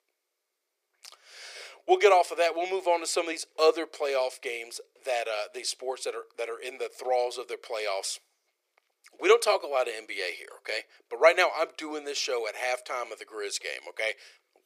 we'll get off of that we'll move on to some of these other playoff games that uh these sports that are that are in the thralls of their playoffs we don't talk a lot of NBA here, okay? But right now, I'm doing this show at halftime of the Grizz game, okay?